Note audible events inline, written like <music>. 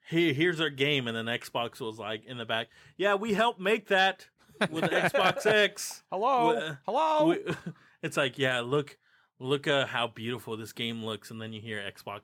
hey, here's our game and then xbox was like in the back yeah we helped make that with xbox <laughs> x hello we, hello we, it's like yeah look look at how beautiful this game looks and then you hear